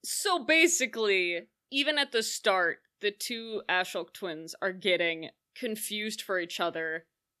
So basically, even at the start, the two Ashok twins are getting confused for each other